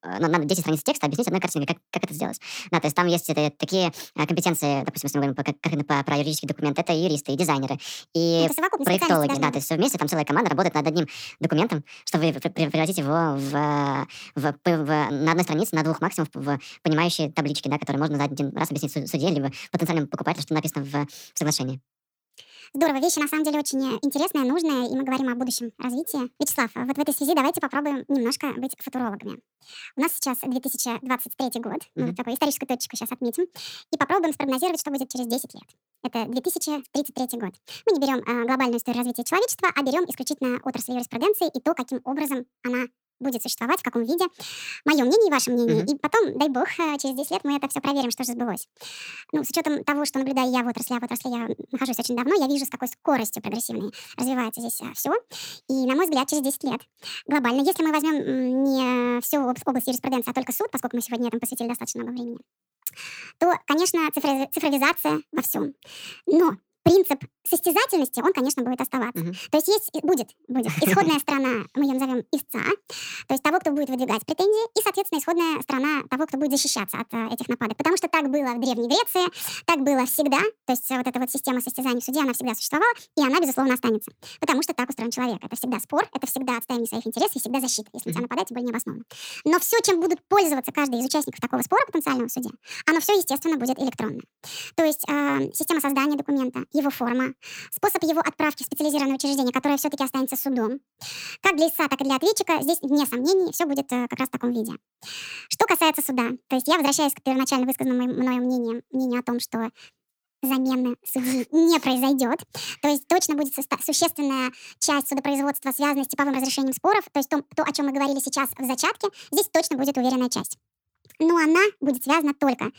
но надо 10 страниц текста объяснить одной картинкой, как, как это сделать. Да, то есть там есть это, такие компетенции, допустим, если мы с говорим по, как, по, про юридический документ, это и юристы, и дизайнеры, и это совокупность, специально, да, да, то есть, все вместе, там целая команда работает над одним документом, чтобы при, при, превратить его в, в, в, в, на одной странице, на двух максимум, в, в понимающие таблички, да, которые можно за один раз объяснить суде или либо потенциальным что написано в, в соглашении. Здорово. Вещи, на самом деле, очень интересные, нужные. И мы говорим о будущем развитии. Вячеслав, вот в этой связи давайте попробуем немножко быть футурологами. У нас сейчас 2023 год. Мы угу. вот такую историческую точку сейчас отметим. И попробуем спрогнозировать, что будет через 10 лет. Это 2033 год. Мы не берем глобальную историю развития человечества, а берем исключительно отрасль юриспруденции и то, каким образом она будет существовать, в каком виде. Мое мнение и ваше мнение. Угу. И потом, дай бог, через 10 лет мы это все проверим, что же сбылось. Ну, с учетом того, что наблюдаю я в отрасли, а в отрасли я нахожусь очень давно, я вижу, с какой скоростью прогрессивно развивается здесь все. И, на мой взгляд, через 10 лет глобально, если мы возьмем не всю область юриспруденции, а только суд, поскольку мы сегодня этому посвятили достаточно много времени, то, конечно, цифровизация во всем. Но принцип Состязательности он, конечно, будет оставаться. Uh-huh. То есть есть будет будет исходная <с сторона, <с мы ее назовем истца, то есть того, кто будет выдвигать претензии, и, соответственно, исходная сторона того, кто будет защищаться от этих нападок, потому что так было в Древней Греции, так было всегда. То есть вот эта вот система состязаний в суде, она всегда существовала, и она, безусловно, останется. Потому что так устроен человек. Это всегда спор, это всегда отстаивание своих интересов, и всегда защита. Если на mm-hmm. тебя нападают, тем более необоснованно. Но все, чем будут пользоваться каждый из участников такого спора, потенциального в суде, оно все, естественно, будет электронное. То есть, система создания документа, его форма, способ его отправки в специализированное учреждение, которое все-таки останется судом, как для лица, так и для ответчика: здесь, вне сомнений, все будет как раз в таком виде. Что касается суда, то есть, я возвращаюсь к первоначально высказанному мною мнению, мнению о том, что замены судьи не произойдет. То есть точно будет существенная часть судопроизводства связана с типовым разрешением споров. То есть то, то о чем мы говорили сейчас в зачатке, здесь точно будет уверенная часть. Но она будет связана только